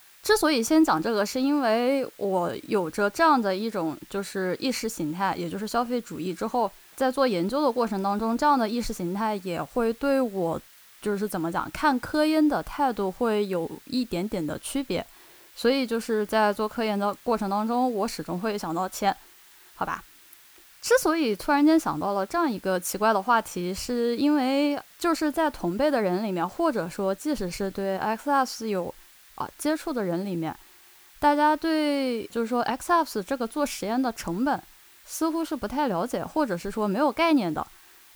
之所以先讲这个，是因为我有着这样的一种，就是意识形态，也就是消费主义。之后在做研究的过程当中，这样的意识形态也会对我，就是怎么讲，看科研的态度会有一点点的区别。所以就是在做科研的过程当中，我始终会想到钱，好吧。之所以突然间想到了这样一个奇怪的话题，是因为就是在同辈的人里面，或者说即使是对 x s 有。啊，接触的人里面，大家对就是说 XFS 这个做实验的成本似乎是不太了解，或者是说没有概念的